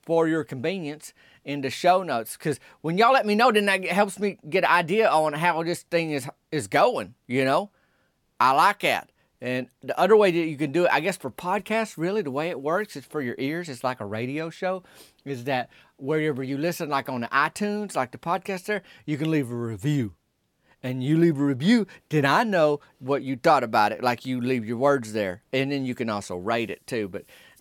for your convenience in the show notes. Because when y'all let me know, then that helps me get an idea on how this thing is, is going. You know, I like that and the other way that you can do it i guess for podcasts really the way it works is for your ears it's like a radio show is that wherever you listen like on the itunes like the podcast there you can leave a review and you leave a review did i know what you thought about it like you leave your words there and then you can also rate it too but